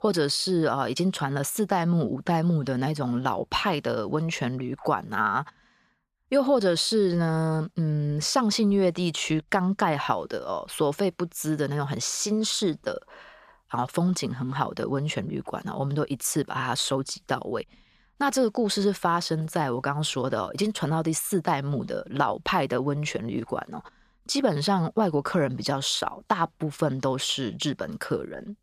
或者是啊、呃、已经传了四代目、五代目的那种老派的温泉旅馆啊。又或者是呢，嗯，上信越地区刚盖好的哦，所费不资的那种很新式的，啊，风景很好的温泉旅馆啊。我们都一次把它收集到位。那这个故事是发生在我刚刚说的、哦，已经传到第四代目的老派的温泉旅馆哦，基本上外国客人比较少，大部分都是日本客人